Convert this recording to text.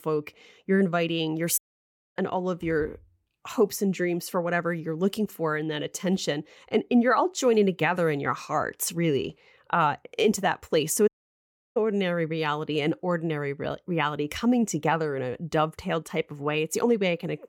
folk, you're inviting yourself and all of your Hopes and dreams for whatever you're looking for, and that attention, and and you're all joining together in your hearts, really, uh, into that place. So it's ordinary reality and ordinary re- reality coming together in a dovetailed type of way. It's the only way I can